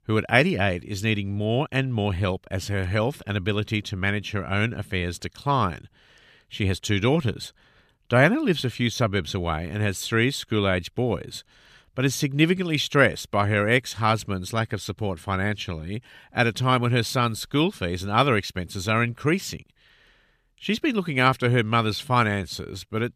Who at 88 is needing more and more help as her health and ability to manage her own affairs decline. She has two daughters. Diana lives a few suburbs away and has three school-age boys, but is significantly stressed by her ex-husband's lack of support financially at a time when her son's school fees and other expenses are increasing. She's been looking after her mother's finances, but it